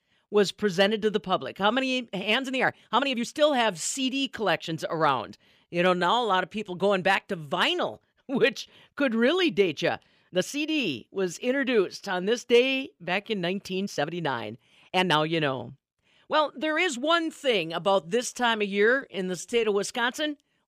Was presented to the public. How many hands in the air? How many of you still have CD collections around? You know, now a lot of people going back to vinyl, which could really date you. The CD was introduced on this day back in 1979, and now you know. Well, there is one thing about this time of year in the state of Wisconsin